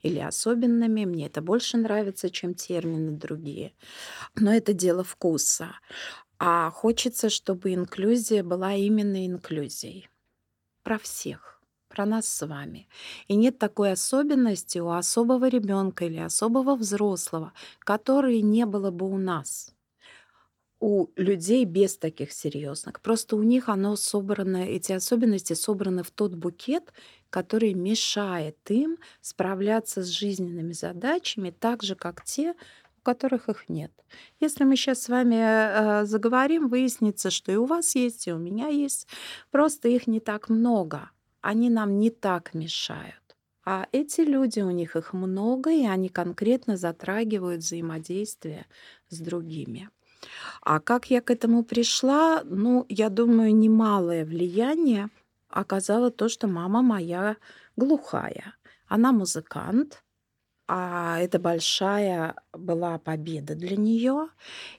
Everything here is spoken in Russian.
или особенными. Мне это больше нравится, чем термины другие. Но это дело вкуса. А хочется, чтобы инклюзия была именно инклюзией. Про всех, про нас с вами. И нет такой особенности у особого ребенка или особого взрослого, которой не было бы у нас. У людей без таких серьезных. Просто у них оно собрано, эти особенности собраны в тот букет, который мешает им справляться с жизненными задачами так же, как те, у которых их нет. Если мы сейчас с вами заговорим, выяснится, что и у вас есть, и у меня есть. Просто их не так много. Они нам не так мешают. А эти люди, у них их много, и они конкретно затрагивают взаимодействие с другими. А как я к этому пришла? Ну, я думаю, немалое влияние оказало то, что мама моя глухая. Она музыкант. А это большая была победа для нее.